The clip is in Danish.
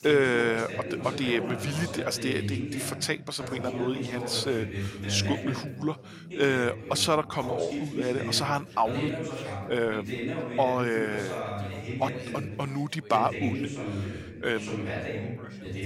og det og er det, med vilje, det, altså det, det, det fortaber sig på en eller anden måde i hans skumme huler. Og så er der kommet år ud af det, og så har han aflet dem, og og, og, og nu er de bare onde.